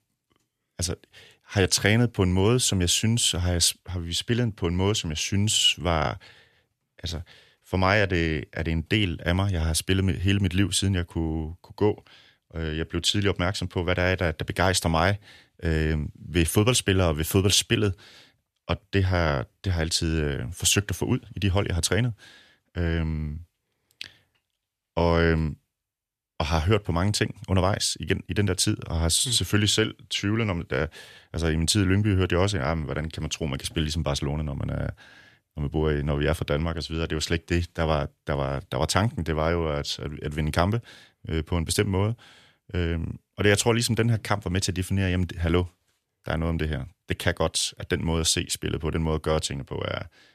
altså, har jeg trænet på en måde, som jeg synes, og har, jeg, har vi spillet på en måde, som jeg synes var. Altså. For mig er det, er det en del af mig. Jeg har spillet mit, hele mit liv siden jeg kunne, kunne gå. jeg blev tidligt opmærksom på, hvad der er, der, der begejstrer mig øh, ved fodboldspillere og ved fodboldspillet. Og det har. Det har jeg altid forsøgt at få ud i de hold, jeg har trænet. Øh, og. Øh, og har hørt på mange ting undervejs igen, i den der tid, og har selvfølgelig selv tvivlet om det. Altså i min tid i Lyngby hørte jeg også, men hvordan kan man tro, man kan spille ligesom Barcelona, når man, er, når man bor i, når vi er fra Danmark osv. Det var slet ikke det, der var, der var, der var tanken. Det var jo at, at vinde kampe øh, på en bestemt måde. Øhm, og det jeg tror ligesom, den her kamp var med til at definere, jamen det, hallo, der er noget om det her. Det kan godt, at den måde at se spillet på, den måde at gøre tingene på, er,